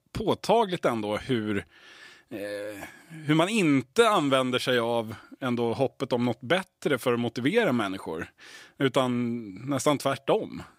på, påtagligt ändå, hur, eh, hur man inte använder sig av ändå hoppet om något bättre för att motivera människor. Utan nästan tvärtom